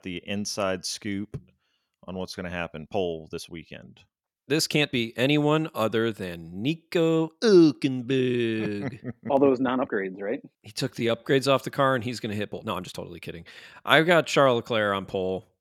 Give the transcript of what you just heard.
the inside scoop on what's going to happen pole this weekend. This can't be anyone other than Nico oakenberg All those non-upgrades, right? He took the upgrades off the car, and he's going to hit pole. No, I'm just totally kidding. I've got Charles Leclerc on pole.